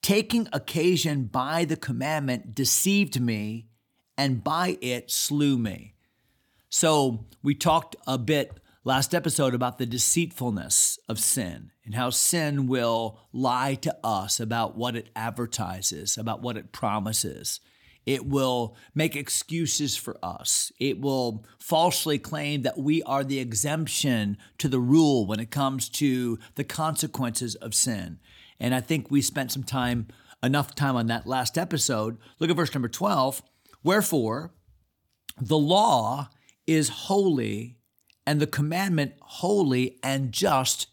taking occasion by the commandment, deceived me, and by it slew me. So, we talked a bit. Last episode about the deceitfulness of sin and how sin will lie to us about what it advertises, about what it promises. It will make excuses for us. It will falsely claim that we are the exemption to the rule when it comes to the consequences of sin. And I think we spent some time, enough time on that last episode. Look at verse number 12. Wherefore, the law is holy and the commandment holy and just